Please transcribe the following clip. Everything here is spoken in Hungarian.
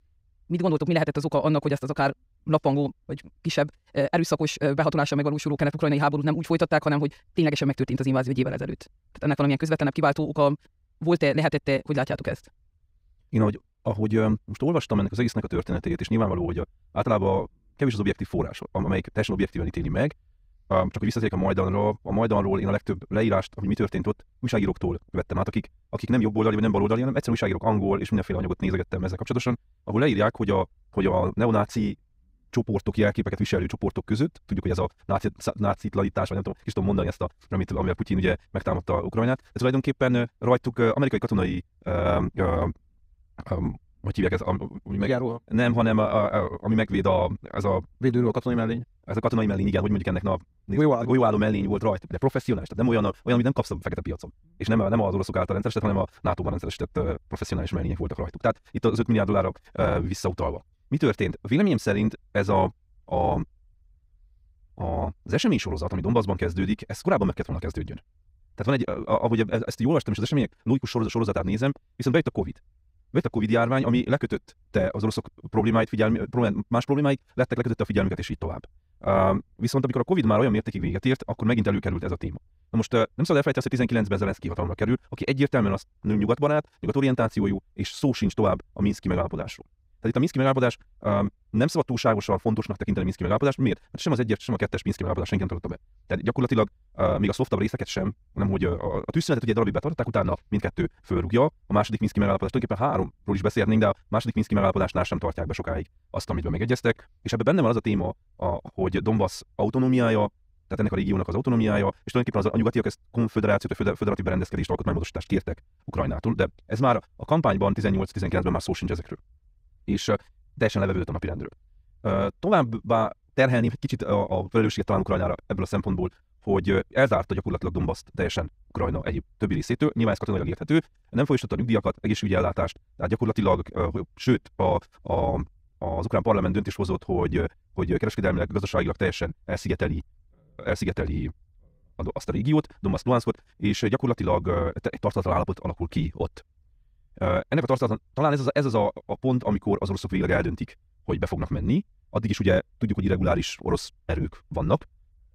mit gondoltok, mi lehetett az oka annak, hogy ezt az akár lappangó, vagy kisebb, erőszakos behatolással megvalósuló kelet ukrajnai háborút nem úgy folytatták, hanem hogy Ténylegesen megtörtént az invázió egy évvel ezelőtt. Tehát ennek valamilyen közvetlenebb, kiváltó oka volt-e, lehetett hogy látjátok ezt? Én ahogy, ahogy most olvastam ennek az egésznek a történetét, és nyilvánvaló, hogy általában kevés az objektív forrás, amelyik teljesen objektíven ítéli meg. Csak hogy visszatérjek a Majdanra, a Majdanról én a legtöbb leírást, ahogy mi történt ott, újságíróktól vettem át, akik akik nem jobboldali, vagy nem baloldali, hanem egyszerűen újságírók angol, és mindenféle anyagot nézegettem ezzel kapcsolatosan, ahol leírják, hogy a, hogy a neonáci csoportok, jelképeket viselő csoportok között, tudjuk, hogy ez a náci, szá, náci tlanítás, vagy nem tudom, kis tudom mondani ezt a, amit, amivel Putyin ugye megtámadta Ukrajnát, de tulajdonképpen rajtuk amerikai katonai um, um, hogy hívják ezt? Meg... Nem, hanem a, a, a, ami megvéd a ez a... Védőről a katonai mellény? Ez a katonai mellény, igen. Hogy mondjuk ennek na... Néz... Golyóálló mellény volt rajta, de professzionális. Tehát nem olyan, olyan, amit nem kapsz a fekete piacon. És nem a, nem az oroszok által rendszeresített, hanem a NATO-ban rendszeresített professzionális mellények voltak rajtuk. Tehát itt az 5 milliárd dollárra e, visszautalva. Mi történt? A véleményem szerint ez a a, a, az esemény sorozat, ami Donbassban kezdődik, ez korábban meg kellett volna kezdődjön. Tehát van egy, ahogy ezt jól olvastam, és az események logikus sorozatát nézem, viszont bejött a Covid. Bejött a Covid járvány, ami lekötött te az oroszok problémáit, figyelmi, problémáit más problémáik lettek, lekötötte a figyelmüket, és így tovább. Um, Viszont amikor a Covid már olyan mértékig véget ért, akkor megint előkerült ez a téma. Na most nem szabad elfelejteni azt, 19-ben Zelenszki hatalomra kerül, aki egyértelműen az nő nyugatbarát, nyugatorientációjú, és szó sincs tovább a Minszki megállapodásról. Tehát itt a Minszki megállapodás nem szabad túlságosan fontosnak tekinteni a Minszki megállapodást. Miért? Mert sem az egyes, sem a kettes Minszki megállapodás senki nem tartotta be. Tehát gyakorlatilag még a szoftabb részeket sem hanem hogy a tűzszünetet ugye egy darabig betartották, utána mindkettő fölrugja a második minszki megállapodást. Tulajdonképpen háromról is beszélnénk, de a második minszki megállapodásnál sem tartják be sokáig azt, amit be megegyeztek, és ebben benne van az a téma, a, hogy Donbass autonómiája, tehát ennek a régiónak az autonomiája, és tulajdonképpen az anyugatiak ezt konföderációt, vagy föderatív berendezkedést, alkotmánymódosítást kértek Ukrajnától, de ez már a kampányban, 18-19-ben már szó sincs ezekről, és uh, teljesen levevődött a napi rendről. Uh, Továbbá terhelném egy kicsit a, a felelősséget talán Ukrajnára ebből a szempontból, hogy uh, elzárta gyakorlatilag Dombast, teljesen Ukrajna egyéb többi részétől. Nyilván ez katonailag érthető, nem folyosította a nyugdíjakat, egészségügyi ellátást, tehát gyakorlatilag, uh, sőt a a, az ukrán parlament döntést hozott, hogy, hogy kereskedelmileg gazdaságilag teljesen elszigeteli, elszigeteli a, azt a régiót, dombasz és gyakorlatilag egy tartatlan állapot alakul ki ott. Ennek a tartalatban talán ez az a, ez az a, a pont, amikor az oroszok végleg eldöntik, hogy be fognak menni. Addig is ugye tudjuk, hogy irreguláris orosz erők vannak,